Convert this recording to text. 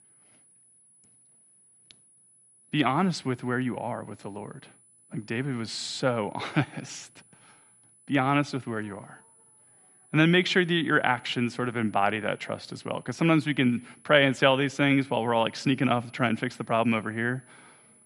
be honest with where you are with the lord like david was so honest be honest with where you are and then make sure that your actions sort of embody that trust as well because sometimes we can pray and say all these things while we're all like sneaking off to try and fix the problem over here